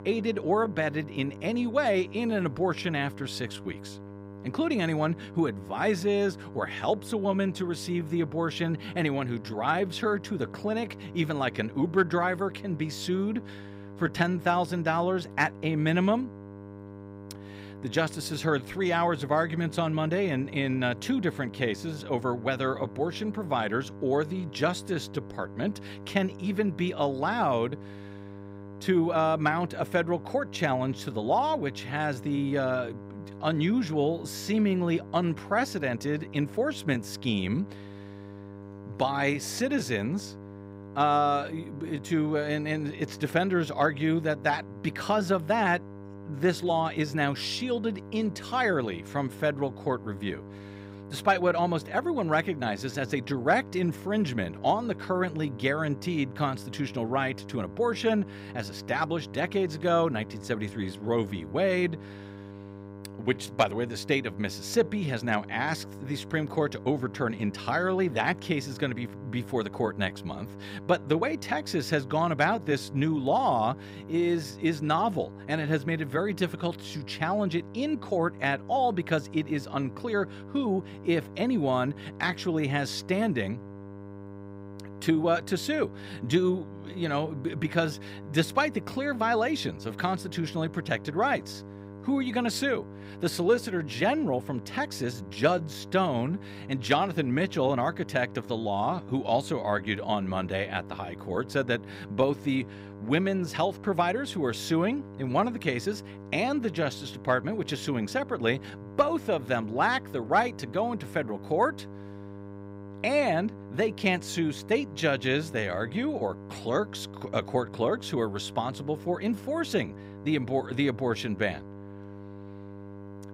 aided or abetted in any way in an abortion after six weeks, including anyone who advises or helps a woman to receive the abortion, anyone who drives her to the clinic, even like an Uber driver can be sued for $10,000 at a minimum. The justices heard three hours of arguments on Monday in, in uh, two different cases over whether abortion providers or the Justice Department can even be allowed to uh, mount a federal court challenge to the law, which has the uh, unusual, seemingly unprecedented enforcement scheme by citizens. Uh, to and, and its defenders argue that that because of that. This law is now shielded entirely from federal court review. Despite what almost everyone recognizes as a direct infringement on the currently guaranteed constitutional right to an abortion, as established decades ago, 1973's Roe v. Wade which by the way the state of Mississippi has now asked the supreme court to overturn entirely that case is going to be before the court next month but the way Texas has gone about this new law is is novel and it has made it very difficult to challenge it in court at all because it is unclear who if anyone actually has standing to uh, to sue do you know b- because despite the clear violations of constitutionally protected rights who are you going to sue? The Solicitor General from Texas, Judd Stone, and Jonathan Mitchell, an architect of the law, who also argued on Monday at the high court, said that both the women's health providers who are suing in one of the cases and the Justice Department, which is suing separately, both of them lack the right to go into federal court, and they can't sue state judges. They argue, or clerks, uh, court clerks, who are responsible for enforcing the, abor- the abortion ban.